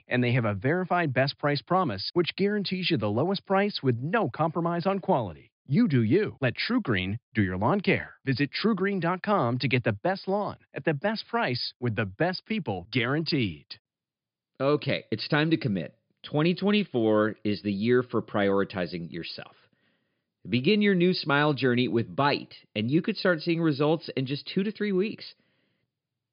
and they have a verified best price promise, which guarantees you the lowest price with no compromise on quality you do you let truegreen do your lawn care visit truegreen.com to get the best lawn at the best price with the best people guaranteed okay it's time to commit 2024 is the year for prioritizing yourself begin your new smile journey with bite and you could start seeing results in just two to three weeks